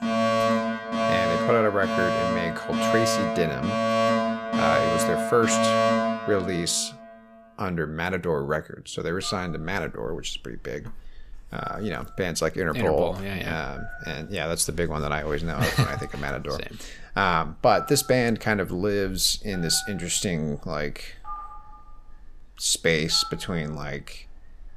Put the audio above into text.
and they put out a record in may called tracy denim uh, it was their first release under matador records so they were signed to matador which is pretty big uh, you know, bands like Interpol, Interpol yeah, yeah. Um, and yeah, that's the big one that I always know of when I think of Matador. um, but this band kind of lives in this interesting, like, space between like